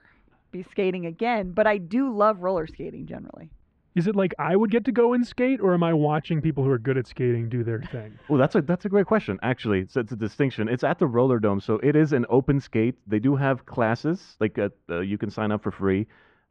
be skating again. But I do love roller skating generally. Is it like I would get to go and skate or am I watching people who are good at skating do their thing? well, that's a, that's a great question. Actually, it's, it's a distinction. It's at the Roller Dome. So it is an open skate. They do have classes. Like uh, you can sign up for free,